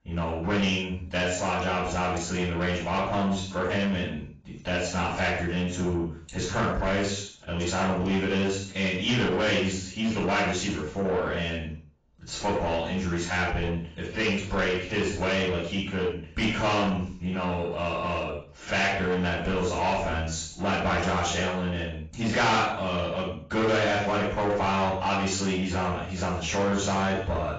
you know, winning that slot job is obviously in the range of outcomes for him, and that's not factored into his current price. At least I don't believe it is. And either way, he's he's the wide receiver four, and it's football. Injuries happen. If things break his way, like he could become, you know, a uh, uh, factor in that Bill's offense led by Josh Allen and he's got a, a good athletic profile. Obviously he's on he's on the shorter side, but